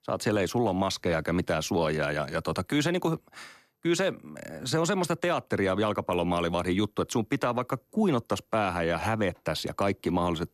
saat ei sulla ole maskeja eikä mitään suojaa. Ja, ja tota, kyllä, se, niin kuin, kyllä se, se on semmoista teatteria jalkapallomaalivahdin juttu, että sun pitää vaikka kuinottaa päähän ja hävetäs ja kaikki mahdolliset